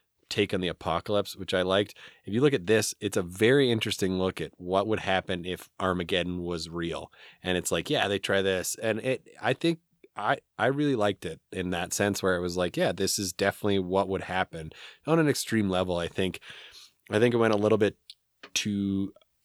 take on the apocalypse, which I liked. If you look at this, it's a very interesting look at what would happen if Armageddon was real. And it's like, yeah, they try this. And it I think I I really liked it in that sense where it was like, Yeah, this is definitely what would happen on an extreme level. I think I think it went a little bit too